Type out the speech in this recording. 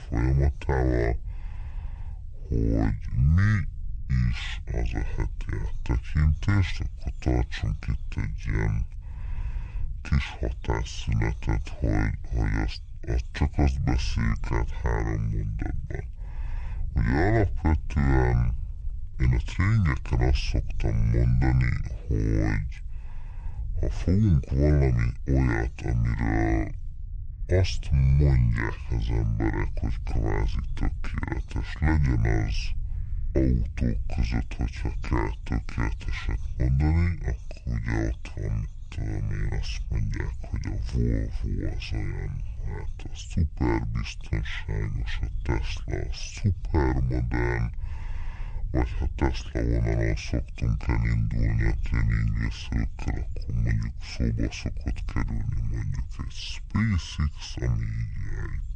folyamatával, hogy mi is az a heti áttekintést, akkor tartsunk itt egy ilyen kis hatásszünetet, hogy, hogy azt, csak azt beszéljük át három mondatban. Ugye alapvetően én a tréningeken azt szoktam mondani, hogy ha fogunk valami olyat, amiről azt mondják az emberek, hogy kvázi tökéletes, legyen az autók között, hogyha kell tökéleteset mondani, akkor ugye ott van, mit tudom én, azt mondják, hogy a Volvo az olyan, hát a szuper biztonságos, a Tesla a szuper modern, vagy ha Tesla vonalon szoktunk elindulni a tréningrészőkkel, akkor mondjuk szóba szokott kerülni mondjuk egy SpaceX, ami így